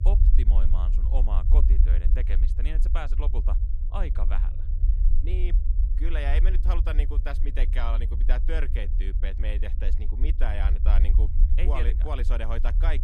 optimoimaan sun omaa kotitöiden tekemistä, niin että sä pääset lopulta aika vähällä. Niin, kyllä, ja ei me nyt haluta niin kuin tässä mitenkään olla pitää niin törkeitä tyyppejä, että me ei tehtäisi niin kuin mitään ja annetaan niin kuin puoli, puolisoiden hoitaa